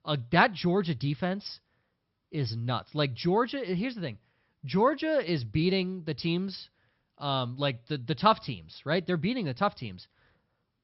uh, that Georgia defense is nuts. Like Georgia, here's the thing. Georgia is beating the team's, um, like the, the tough teams right they're beating the tough teams